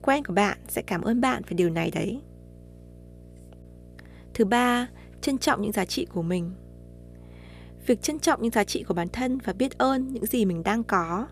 quen của bạn sẽ cảm ơn bạn về điều này đấy. Thứ ba, trân trọng những giá trị của mình. Việc trân trọng những giá trị của bản thân và biết ơn những gì mình đang có